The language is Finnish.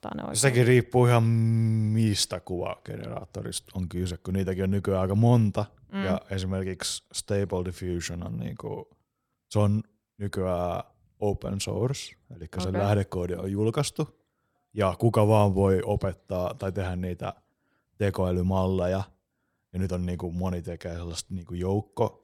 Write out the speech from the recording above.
ne Sekin riippuu ihan mistä kuvageneraattorista on kyse, kun niitäkin on nykyään aika monta. Mm. Ja esimerkiksi Stable Diffusion on, niinku, se on nykyään open source, eli okay. se lähdekoodi on julkaistu. Ja kuka vaan voi opettaa tai tehdä niitä tekoälymalleja, ja nyt on niin kuin, moni tekee sellast, niin kuin, joukko